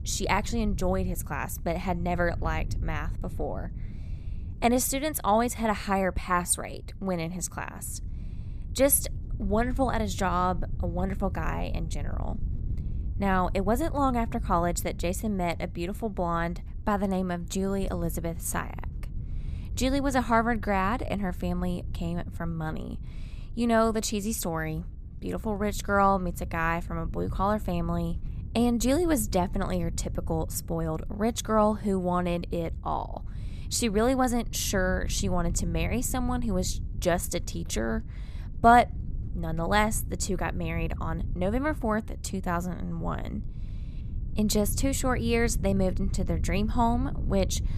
she actually enjoyed his class but had never liked math before and his students always had a higher pass rate when in his class just wonderful at his job a wonderful guy in general now it wasn't long after college that jason met a beautiful blonde by the name of julie elizabeth syak julie was a harvard grad and her family came from money you know the cheesy story beautiful rich girl meets a guy from a blue collar family and Julie was definitely her typical spoiled rich girl who wanted it all. She really wasn't sure she wanted to marry someone who was just a teacher, but nonetheless, the two got married on November fourth, two thousand and one. In just two short years, they moved into their dream home, which